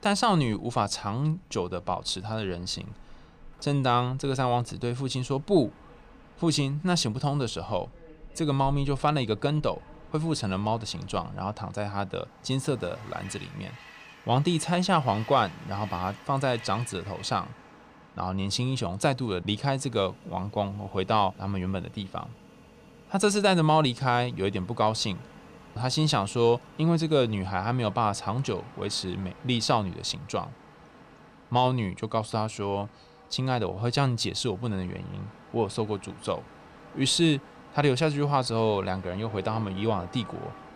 但少女无法长久的保持她的人形。正当这个三王子对父亲说“不，父亲，那行不通”的时候，这个猫咪就翻了一个跟斗，恢复成了猫的形状，然后躺在它的金色的篮子里面。王帝拆下皇冠，然后把它放在长子的头上，然后年轻英雄再度的离开这个王宫，回到他们原本的地方。他这次带着猫离开，有一点不高兴。他心想说：“因为这个女孩还没有办法长久维持美丽少女的形状。”猫女就告诉他说：“亲爱的，我会向你解释我不能的原因。我有受过诅咒。”于是他留下这句话之后，两个人又回到他们以往的帝国